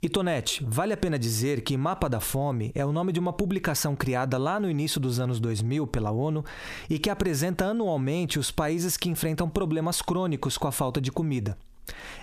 Itonete, vale a pena dizer que Mapa da Fome é o nome de uma publicação criada lá no início dos anos 2000 pela ONU. E que apresenta anualmente os países que enfrentam problemas crônicos com a falta de comida.